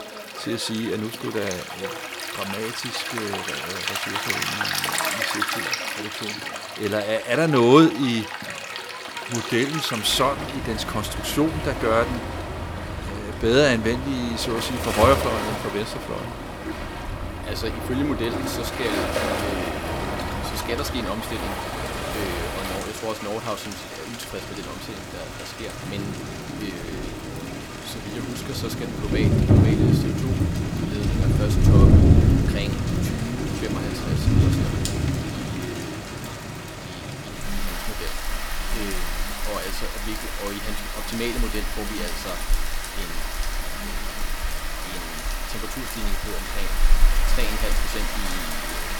til at sige, at nu skulle der dramatiske re- ressourcer ind i, i CO2-reduktion, eller er, er der noget i modellen som sådan i dens konstruktion, der gør den øh, bedre anvendelig så at sige, for højrefløjen end for venstrefløjen? Altså ifølge modellen, så skal, øh, så skal der ske en omstilling. Øh, og når, jeg tror også, at sådan set er utilfreds med den omstilling, der, der sker. Men øh, så vidt jeg husker, så skal den global, de globale CO2-udledninger først toppe omkring 2055 eller sådan noget i, øh, i, i, i hans model. Øhm, og, altså, og, vil, og i hans optimale model får vi altså en, øh, en temperaturstigning på omkring 3,5% i, i år